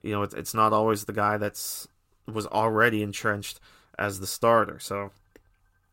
you know it's, it's not always the guy that's was already entrenched as the starter so